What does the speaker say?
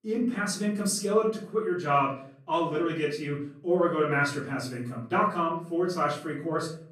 in passive income. Scale it up to quit your job i'll literally get to you or go to masterpassiveincome.com forward slash free course